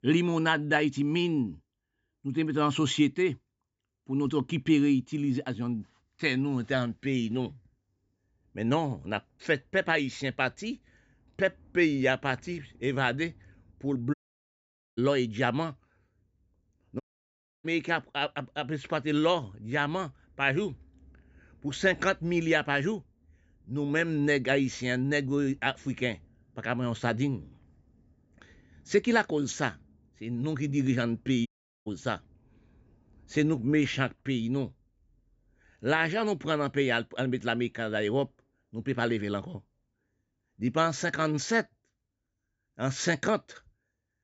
limonade da iti min, nou teme tan an sosyete, pou nou tot ki pere itilize asyon ten nou, ten an peyi nou. Menon, nou na fet pep ayisyen pati, pep peyi a pati evade, pou blan lor e djaman. Nou Amerika ap esplate lor, djaman, pajoum. Pou 50 mily apajou, nou mèm neg Aisyen, neg Afriken, pa kamè yon sa ding. Se ki la kouz sa, se nou ki dirijan peyi kouz sa. Se nou mechak peyi nou. L'ajan nou pran an peyi an met la mekanda Erop, nou pe pa leve lankon. Di pa an 57, an